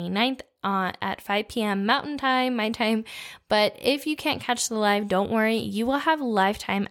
29th. Uh, at 5 p.m. Mountain Time, my time. But if you can't catch the live, don't worry. You will have lifetime,